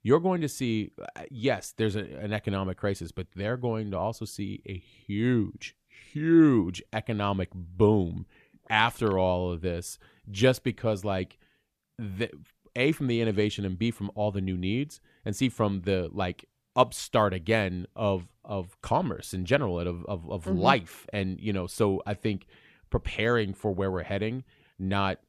you're going to see yes there's a, an economic crisis, but they're going to also see a huge huge economic boom after all of this, just because like the, a from the innovation and b from all the new needs and c from the like upstart again of of commerce in general and of of, of mm-hmm. life and you know so I think. Preparing for where we're heading, not